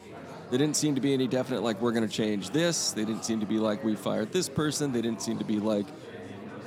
they didn't seem to be any definite like, we're going to change this. They didn't seem to be like we fired this person. They didn't seem to be like,